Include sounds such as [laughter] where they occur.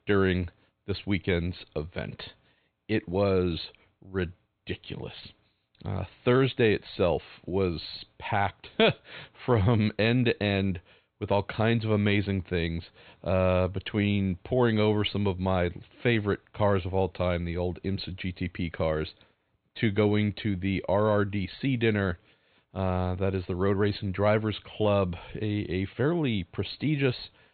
during this weekend's event. It was ridiculous. Uh, Thursday itself was packed [laughs] from end to end with all kinds of amazing things. Uh, between pouring over some of my favorite cars of all time, the old Imsa GTP cars, to going to the RRDC dinner, uh, that is the Road Racing Drivers Club, a, a fairly prestigious